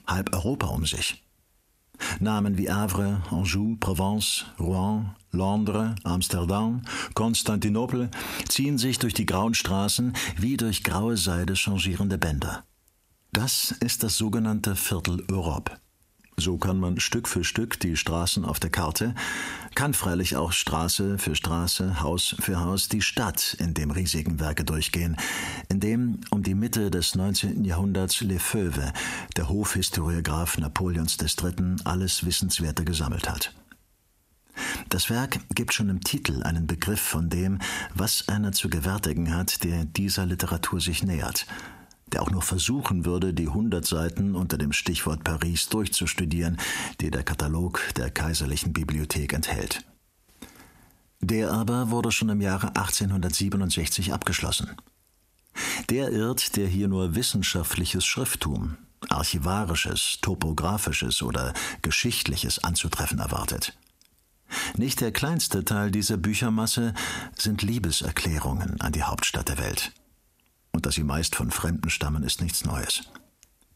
halb Europa um sich. Namen wie Havre, Anjou, Provence, Rouen, Londres, Amsterdam, Konstantinopel ziehen sich durch die grauen Straßen wie durch graue Seide changierende Bänder. Das ist das sogenannte Viertel Europe. So kann man Stück für Stück die Straßen auf der Karte kann freilich auch Straße für Straße, Haus für Haus die Stadt in dem riesigen Werke durchgehen, in dem um die Mitte des 19. Jahrhunderts Lefeuve, der Hofhistoriograph Napoleons III., alles Wissenswerte gesammelt hat. Das Werk gibt schon im Titel einen Begriff von dem, was einer zu gewärtigen hat, der dieser Literatur sich nähert. Der auch nur versuchen würde, die 100 Seiten unter dem Stichwort Paris durchzustudieren, die der Katalog der Kaiserlichen Bibliothek enthält. Der aber wurde schon im Jahre 1867 abgeschlossen. Der irrt, der hier nur wissenschaftliches Schrifttum, archivarisches, topografisches oder geschichtliches anzutreffen erwartet. Nicht der kleinste Teil dieser Büchermasse sind Liebeserklärungen an die Hauptstadt der Welt und dass sie meist von Fremden stammen, ist nichts Neues.